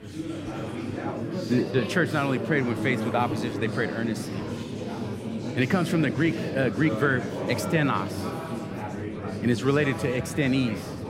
The, the church not only prayed when faced with opposition, they prayed earnestly. And it comes from the Greek, uh, Greek verb, extenos. And it's related to extenes,